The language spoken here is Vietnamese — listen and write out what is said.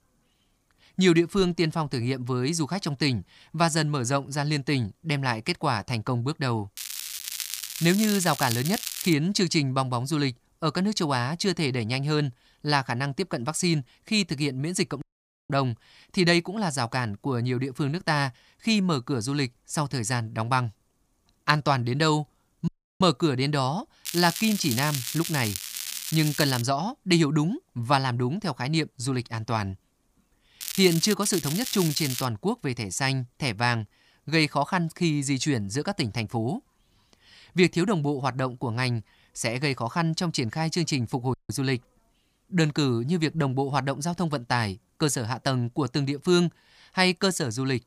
Nhiều địa phương tiên phong thử nghiệm với du khách trong tỉnh và dần mở rộng ra liên tỉnh đem lại kết quả thành công bước đầu. Nếu như rào cản lớn nhất khiến chương trình bong bóng du lịch ở các nước châu Á chưa thể đẩy nhanh hơn là khả năng tiếp cận vaccine khi thực hiện miễn dịch cộng đồng, thì đây cũng là rào cản của nhiều địa phương nước ta khi mở cửa du lịch sau thời gian đóng băng. An toàn đến đâu? Mở cửa đến đó là kim chỉ nam lúc này nhưng cần làm rõ để hiểu đúng và làm đúng theo khái niệm du lịch an toàn. Hiện chưa có sự thống nhất chung trên toàn quốc về thẻ xanh, thẻ vàng, gây khó khăn khi di chuyển giữa các tỉnh thành phố. Việc thiếu đồng bộ hoạt động của ngành sẽ gây khó khăn trong triển khai chương trình phục hồi du lịch. Đơn cử như việc đồng bộ hoạt động giao thông vận tải, cơ sở hạ tầng của từng địa phương hay cơ sở du lịch